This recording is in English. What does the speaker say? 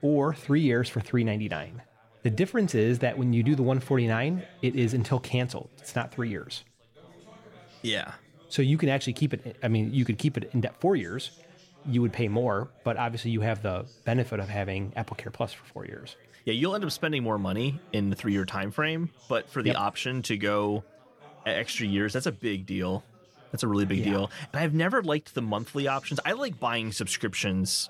or three years for three ninety nine. The difference is that when you do the one forty nine, it is until canceled. It's not three years. Yeah. So you can actually keep it. I mean, you could keep it in debt four years you would pay more but obviously you have the benefit of having apple care plus for four years yeah you'll end up spending more money in the three year time frame but for the yep. option to go extra years that's a big deal that's a really big yeah. deal and i've never liked the monthly options i like buying subscriptions